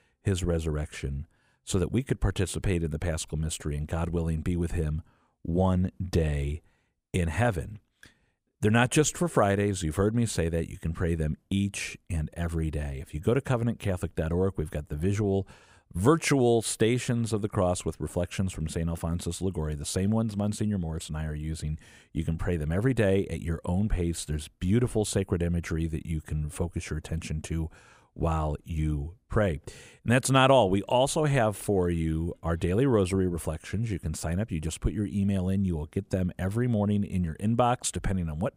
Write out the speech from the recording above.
his resurrection, so that we could participate in the Paschal mystery and, God willing, be with him one day in heaven. They're not just for Fridays. You've heard me say that. You can pray them each and every day. If you go to covenantcatholic.org, we've got the visual. Virtual Stations of the Cross with Reflections from St. Alphonsus Liguori, the same ones Monsignor Morris and I are using. You can pray them every day at your own pace. There's beautiful sacred imagery that you can focus your attention to while you pray. Pray. And that's not all. We also have for you our daily rosary reflections. You can sign up. You just put your email in. You will get them every morning in your inbox, depending on what